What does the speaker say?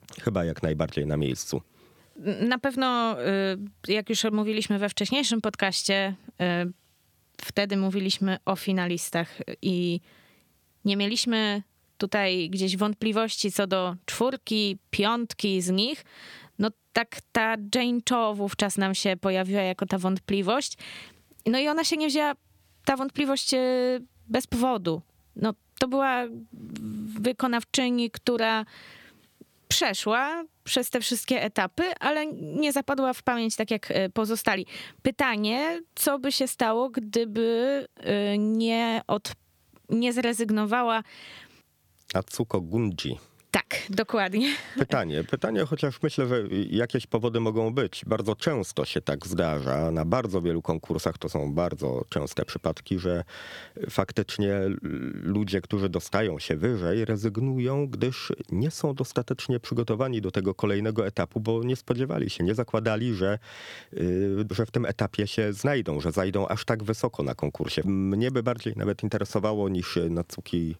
chyba jak najbardziej na miejscu. Na pewno, jak już mówiliśmy we wcześniejszym podcaście, wtedy mówiliśmy o finalistach i nie mieliśmy... Tutaj gdzieś wątpliwości co do czwórki, piątki z nich. No tak, ta w wówczas nam się pojawiła jako ta wątpliwość. No i ona się nie wzięła, ta wątpliwość bez powodu. No to była wykonawczyni, która przeszła przez te wszystkie etapy, ale nie zapadła w pamięć tak jak pozostali. Pytanie, co by się stało, gdyby nie, od, nie zrezygnowała. Atsuko Gunji tak, dokładnie. Pytanie. Pytanie, chociaż myślę, że jakieś powody mogą być. Bardzo często się tak zdarza, na bardzo wielu konkursach, to są bardzo częste przypadki, że faktycznie ludzie, którzy dostają się wyżej, rezygnują, gdyż nie są dostatecznie przygotowani do tego kolejnego etapu, bo nie spodziewali się, nie zakładali, że, że w tym etapie się znajdą, że zajdą aż tak wysoko na konkursie. Mnie by bardziej nawet interesowało niż Natsuki